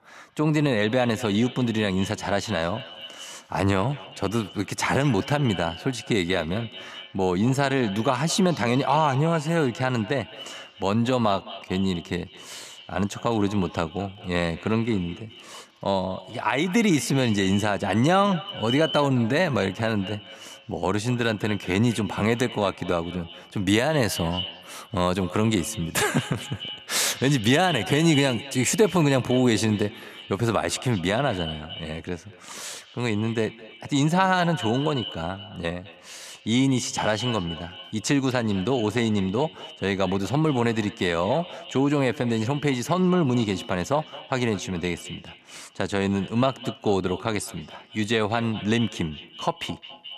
쫑지는 엘베 안에서 이웃분들이랑 인사 잘 하시나요? 아니요. 저도 그렇게 잘은 못 합니다. 솔직히 얘기하면. 뭐, 인사를 누가 하시면 당연히, 아, 안녕하세요. 이렇게 하는데, 먼저 막, 괜히 이렇게 아는 척하고 그러지 못하고 예 그런 게 있는데 어 아이들이 있으면 이제 인사하지 안녕 어디 갔다 오는데 막 이렇게 하는데 뭐 어르신들한테는 괜히 좀 방해될 것 같기도 하고 좀좀 좀 미안해서 어좀 그런 게 있습니다 왠지 미안해 괜히 그냥 지금 휴대폰 그냥 보고 계시는데 옆에서 말 시키면 미안하잖아요 예 그래서 그런 거 있는데. 하여튼 인사하는 좋은 거니까, 예. 이인희 씨 잘하신 겁니다. 2794 님도, 오세희 님도 저희가 모두 선물 보내드릴게요. 조우종의 f m 데니 홈페이지 선물 문의 게시판에서 확인해 주시면 되겠습니다. 자, 저희는 음악 듣고 오도록 하겠습니다. 유재환, 림킴, 커피.